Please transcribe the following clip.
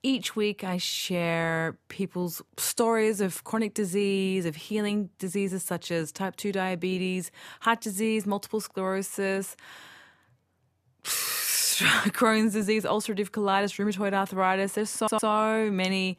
each week i share people's stories of chronic disease of healing diseases such as type 2 diabetes heart disease multiple sclerosis Crohn's disease, ulcerative colitis, rheumatoid arthritis. There's so many.